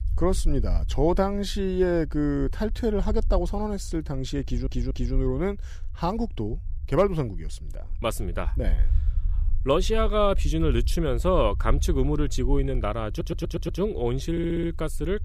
그렇습니다. 저 당시에 그 탈퇴를 하겠다고 선언했을 당시의 기준으로는 한국도 개발도상국이었습니다. 맞습니다. 네. 러시아가 비준을 늦추면서 감축 의무를 지고 있는 나라 중 온실가스를